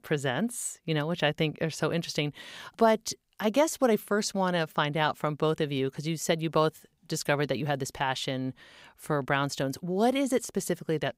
presents, you know, which I think are so interesting. But I guess what I first want to find out from both of you cuz you said you both discovered that you had this passion for brownstones. What is it specifically that